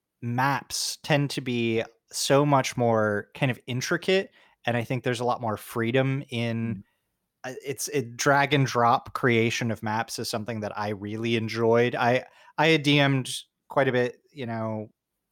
maps tend to be so much more kind of intricate. And I think there's a lot more freedom in it's a it, drag and drop creation of maps is something that I really enjoyed. I I had DM'd quite a bit, you know,